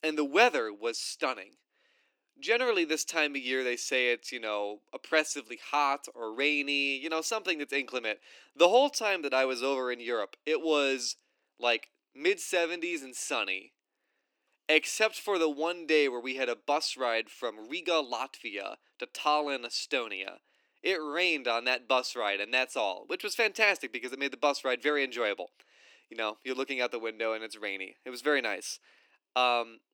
and the weather was stunning. Generally, this time of year, they say it's, you know, oppressively hot or rainy, you know, something that's inclement. The whole time that I was over in Europe, it was like mid 70s and sunny, except for the one day where we had a bus ride from Riga, Latvia, to Tallinn, Estonia. It rained on that bus ride, and that's all, which was fantastic because it made the bus ride very enjoyable. You know, you're looking out the window, and it's rainy. It was very nice. Um,